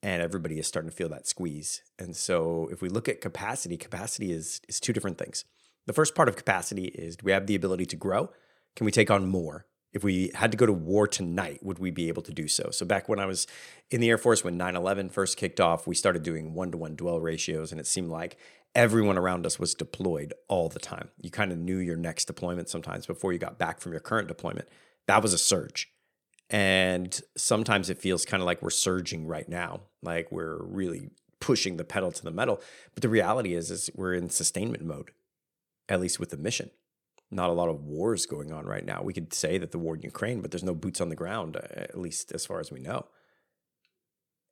and everybody is starting to feel that squeeze. And so if we look at capacity, capacity is is two different things. The first part of capacity is do we have the ability to grow? Can we take on more? If we had to go to war tonight, would we be able to do so? So back when I was in the Air Force, when 9/11 first kicked off, we started doing one-to-one dwell ratios, and it seemed like everyone around us was deployed all the time. You kind of knew your next deployment sometimes before you got back from your current deployment. That was a surge. And sometimes it feels kind of like we're surging right now. like we're really pushing the pedal to the metal. But the reality is is we're in sustainment mode, at least with the mission not a lot of wars going on right now. We could say that the war in Ukraine, but there's no boots on the ground at least as far as we know.